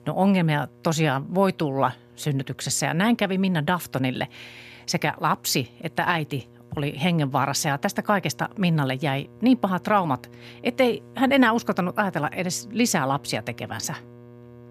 No ongelmia tosiaan voi tulla synnytyksessä. Ja näin kävi Minna Daftonille sekä lapsi että äiti oli hengenvaarassa ja tästä kaikesta Minnalle jäi niin pahat raumat, ettei hän enää uskaltanut ajatella edes lisää lapsia tekevänsä.